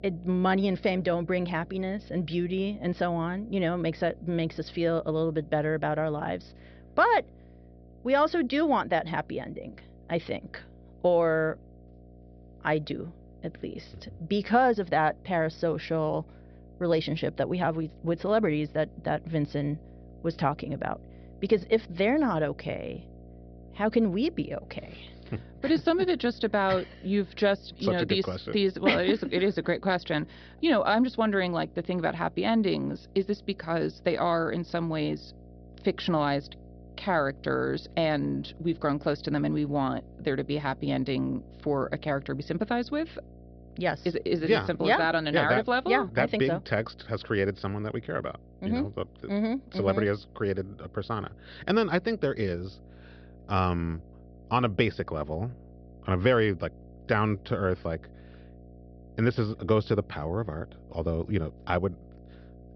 it, money and fame don't bring happiness and beauty and so on. You know, it makes it, makes us feel a little bit better about our lives, but we also do want that happy ending, I think, or I do at least, because of that parasocial relationship that we have with, with celebrities. That that Vincent was talking about because if they're not okay how can we be okay but is some of it just about you've just you Such know these these well it is it is a great question you know i'm just wondering like the thing about happy endings is this because they are in some ways fictionalized characters and we've grown close to them and we want there to be a happy ending for a character we sympathize with yes is, is it yeah. as simple yeah. as that on a narrative yeah, that, level yeah, that I think big so. text has created someone that we care about mm-hmm. you know, the, the mm-hmm. celebrity mm-hmm. has created a persona and then i think there is um on a basic level on a very like down to earth like and this is goes to the power of art although you know i would